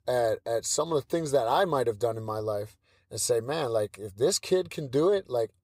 at, at some of the things that i might have done in my life and say man like if this kid can do it like